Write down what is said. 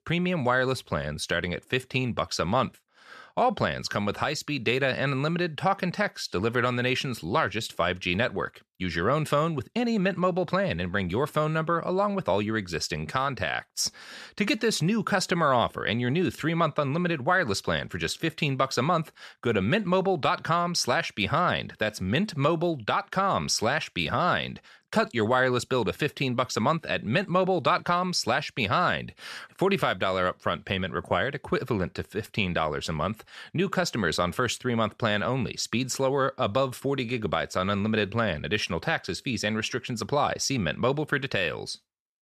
premium wireless plans starting at fifteen bucks a month. All plans come with high-speed data and unlimited talk and text delivered on the nation's largest 5G network. Use your own phone with any Mint Mobile plan and bring your phone number along with all your existing contacts. To get this new customer offer and your new three-month unlimited wireless plan for just fifteen bucks a month, go to mintmobile.com behind. That's Mintmobile.com behind. Cut your wireless bill to fifteen bucks a month at Mintmobile.com behind. Forty five dollar upfront payment required, equivalent to $15 a month. New customers on first three-month plan only. Speed slower above forty gigabytes on unlimited plan. Taxes, fees, and restrictions apply. See Mint Mobile for details.